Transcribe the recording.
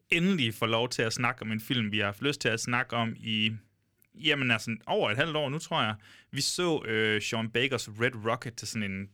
endelig få lov til at snakke om en film, vi har haft lyst til at snakke om i... Jamen, altså over et halvt år nu, tror jeg, vi så uh, Sean Bakers Red Rocket til sådan en